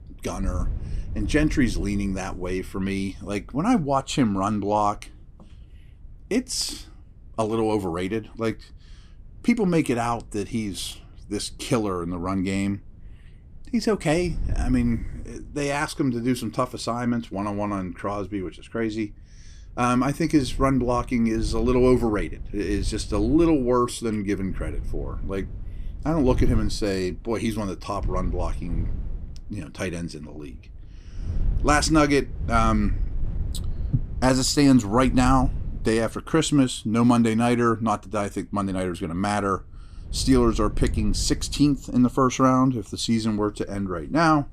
Gunner. And Gentry's leaning that way for me. Like, when I watch him run block, it's a little overrated. Like, people make it out that he's this killer in the run game. He's okay. I mean, they ask him to do some tough assignments one on one on Crosby, which is crazy. Um, I think his run blocking is a little overrated, it's just a little worse than given credit for. Like, I don't look at him and say, boy, he's one of the top run blocking you know, tight ends in the league last nugget um, as it stands right now day after christmas no monday nighter not that i think monday nighter is going to matter steelers are picking 16th in the first round if the season were to end right now